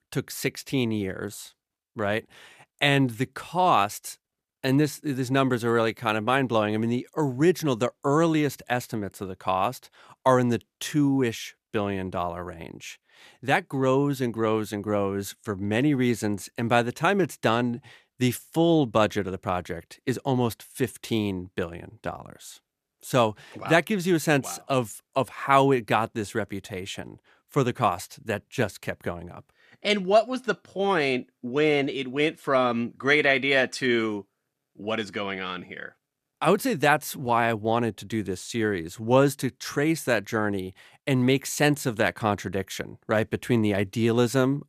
took sixteen years, right? and the costs and these this numbers are really kind of mind-blowing i mean the original the earliest estimates of the cost are in the two-ish billion dollar range that grows and grows and grows for many reasons and by the time it's done the full budget of the project is almost $15 billion so wow. that gives you a sense wow. of of how it got this reputation for the cost that just kept going up and what was the point when it went from great idea to what is going on here i would say that's why i wanted to do this series was to trace that journey and make sense of that contradiction right between the idealism